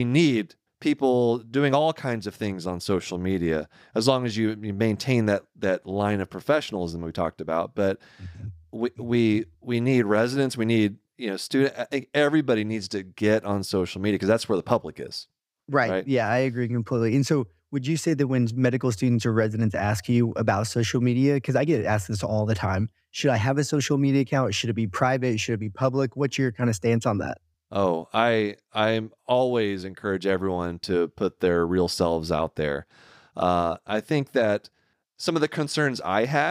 need people doing all kinds of things on social media, as long as you, you maintain that that line of professionalism we talked about. But mm-hmm. we, we we need residents. We need you know student. I think everybody needs to get on social media because that's where the public is. Right. right. Yeah, I agree completely. And so, would you say that when medical students or residents ask you about social media, because I get asked this all the time. Should I have a social media account? Should it be private? Should it be public? What's your kind of stance on that? Oh, I I always encourage everyone to put their real selves out there. Uh, I think that some of the concerns I